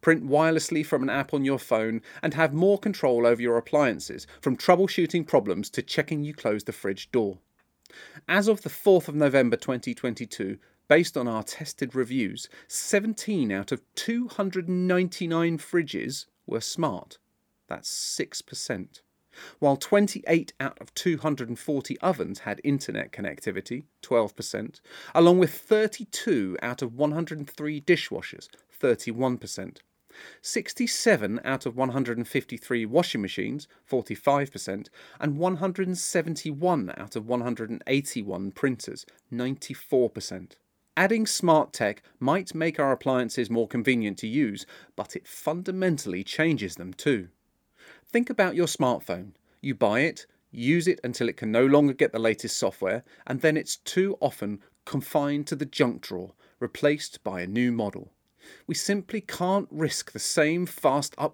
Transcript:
print wirelessly from an app on your phone, and have more control over your appliances from troubleshooting problems to checking you close the fridge door. As of the 4th of November 2022, based on our tested reviews, 17 out of 299 fridges were smart. That's 6%. While 28 out of 240 ovens had internet connectivity. 12%. Along with 32 out of 103 dishwashers. 31%. 67 out of 153 washing machines, 45%, and 171 out of 181 printers, 94%. Adding smart tech might make our appliances more convenient to use, but it fundamentally changes them too. Think about your smartphone. You buy it, use it until it can no longer get the latest software, and then it's too often confined to the junk drawer, replaced by a new model. We simply can't risk the same fast